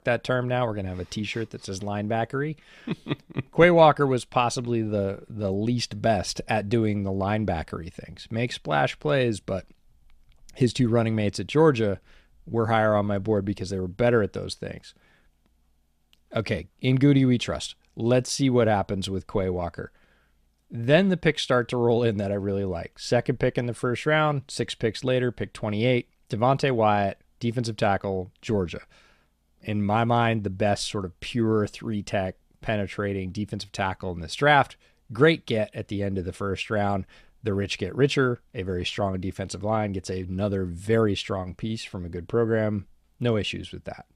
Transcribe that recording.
that term now. We're going to have a t shirt that says linebackery. Quay Walker was possibly the the least best at doing the linebackery things, make splash plays, but his two running mates at Georgia were higher on my board because they were better at those things. Okay, in Goody, we trust. Let's see what happens with Quay Walker. Then the picks start to roll in that I really like. Second pick in the first round, six picks later, pick 28, Devontae Wyatt, defensive tackle, Georgia. In my mind, the best sort of pure three tech penetrating defensive tackle in this draft. Great get at the end of the first round. The rich get richer. A very strong defensive line gets another very strong piece from a good program. No issues with that.